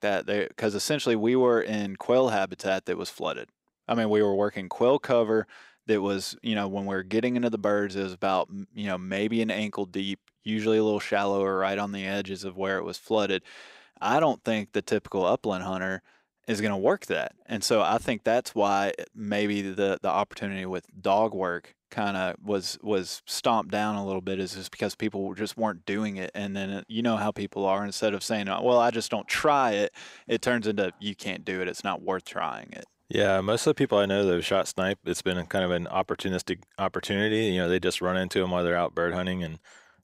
that because essentially we were in quail habitat that was flooded i mean we were working quail cover that was you know when we we're getting into the birds it was about you know maybe an ankle deep usually a little shallower right on the edges of where it was flooded i don't think the typical upland hunter is going to work that and so i think that's why maybe the the opportunity with dog work kind of was was stomped down a little bit is just because people just weren't doing it and then it, you know how people are instead of saying well i just don't try it it turns into you can't do it it's not worth trying it yeah most of the people i know that have shot snipe it's been a kind of an opportunistic opportunity you know they just run into them while they're out bird hunting and